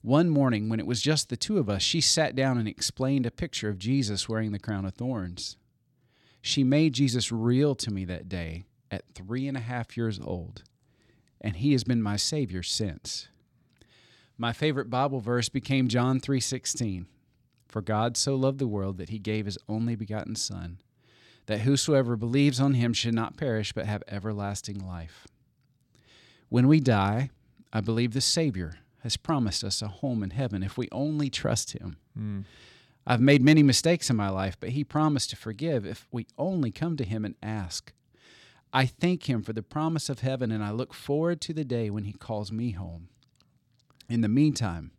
one morning when it was just the two of us she sat down and explained a picture of jesus wearing the crown of thorns she made jesus real to me that day at three and a half years old and he has been my savior since. my favorite bible verse became john three sixteen for god so loved the world that he gave his only begotten son that whosoever believes on him should not perish but have everlasting life when we die i believe the savior. Has promised us a home in heaven if we only trust him. Mm. I've made many mistakes in my life, but he promised to forgive if we only come to him and ask. I thank him for the promise of heaven and I look forward to the day when he calls me home. In the meantime,